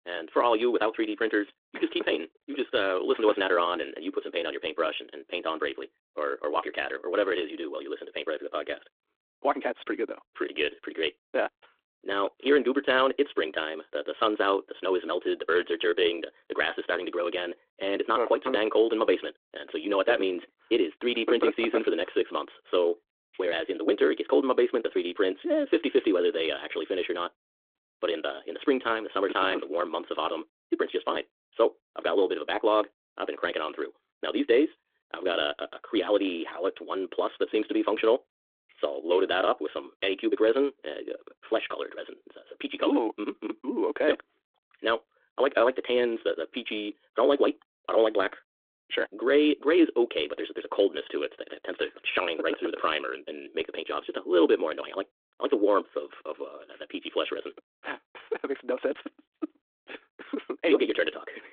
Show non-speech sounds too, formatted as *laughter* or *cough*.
And for all of you without 3D printers, you just keep *laughs* painting. You just uh, listen to us natter on and, and you put some paint on your paintbrush and, and paint on bravely or or walk your cat or or whatever it is you do while you listen to Paint bravely for the podcast. Walking Cats is pretty good, though. Pretty good. Pretty great. Yeah. Now, here in Goobertown, it's springtime. The, the sun's out, the snow is melted, the birds are chirping, the, the grass is starting to grow again, and it's not uh, quite so dang cold in my basement. And so you know what that *laughs* means. It is 3D printing season for the next six months. So, whereas in the winter, it gets cold in my basement, the 3D prints, eh, 50 50 whether they uh, actually finish or not. But in the, in the springtime, the summertime, *laughs* the warm months of autumn, it prints just fine. So I've got a little bit of a backlog. I've been cranking on through. Now, these days, I've got a, a, a Creality Hallet 1 Plus that seems to be functional. So I loaded that up with some any cubic resin, uh, uh, flesh colored resin. It's a, it's a peachy color. Ooh. Mm hmm. Mm hmm. Ooh, okay. Yep. Now, I like I like the tans, the the peachy. I don't like white. I don't like black. Sure. Gray grey is okay, but there's a there's a coldness to it that, that tends to like shine *laughs* right through the primer and, and make the paint jobs just a little bit more annoying. I like I like the warmth of, of uh that, that peachy flesh resin. *laughs* that makes no sense. *laughs* You'll get your turn to talk.